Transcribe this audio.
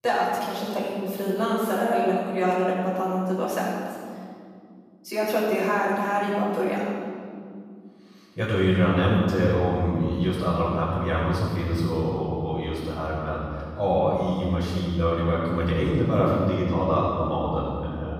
att kanske ta in frilansare eller göra det på ett annat typ av sätt så jag tror att det här, det här är bara början. Ja, du har ju redan nämnt eh, om just alla de här programmen som finns och, och, och just det här med AI och machine learning, vad kommer det innebära för den digitala nomaden? Eh,